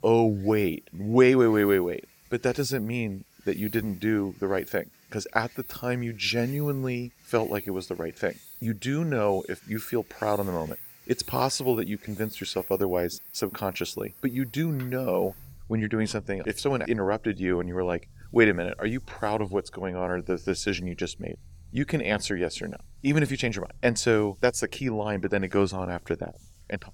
oh wait. Wait, wait, wait, wait, wait. But that doesn't mean that you didn't do the right thing. Because at the time you genuinely felt like it was the right thing. You do know if you feel proud in the moment. It's possible that you convinced yourself otherwise subconsciously, but you do know when you're doing something if someone interrupted you and you were like wait a minute are you proud of what's going on or the decision you just made you can answer yes or no even if you change your mind and so that's the key line but then it goes on after that and